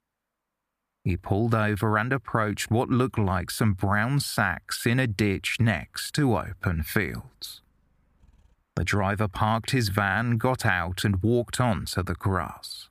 He pulled over and approached what looked like some brown sacks in a ditch next to open fields. The driver parked his van, got out and walked on the grass.